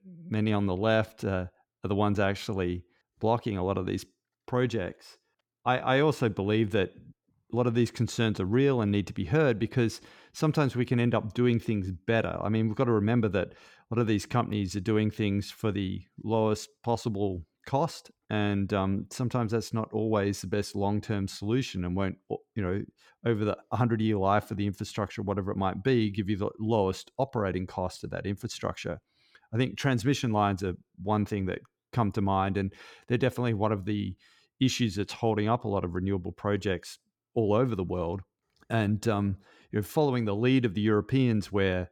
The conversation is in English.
many on the left uh, are the ones actually blocking a lot of these projects. I, I also believe that a lot of these concerns are real and need to be heard because sometimes we can end up doing things better. I mean, we've got to remember that a lot of these companies are doing things for the lowest possible. Cost. And um, sometimes that's not always the best long term solution and won't, you know, over the 100 year life of the infrastructure, whatever it might be, give you the lowest operating cost of that infrastructure. I think transmission lines are one thing that come to mind. And they're definitely one of the issues that's holding up a lot of renewable projects all over the world. And um, you're following the lead of the Europeans where.